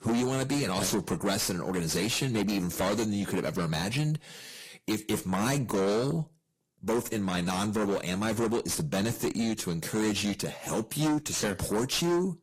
who you want to be and also right. progress in an organization maybe even farther than you could have ever imagined if if my goal both in my nonverbal and my verbal is to benefit you to encourage you to help you to sure. support you